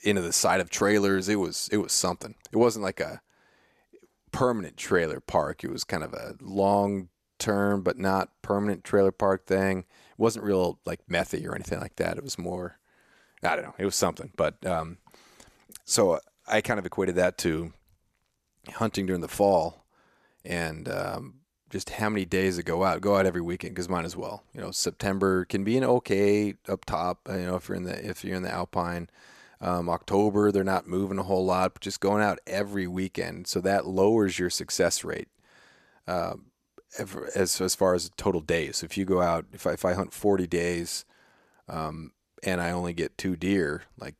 into the side of trailers it was it was something it wasn't like a permanent trailer park it was kind of a long term but not permanent trailer park thing it wasn't real like methy or anything like that it was more i don't know it was something but um, so i kind of equated that to hunting during the fall and um, just how many days to go out? Go out every weekend because mine as well. You know, September can be an okay up top. You know, if you're in the if you're in the alpine, um, October they're not moving a whole lot. But just going out every weekend so that lowers your success rate. Uh, ever, as, as far as total days, so if you go out, if I if I hunt forty days um, and I only get two deer,